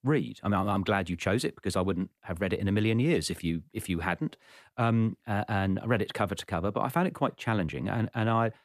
Read. I mean, I'm glad you chose it because I wouldn't have read it in a million years if you, if you hadn't. Um, and I read it cover to cover, but I found it quite challenging. And, and I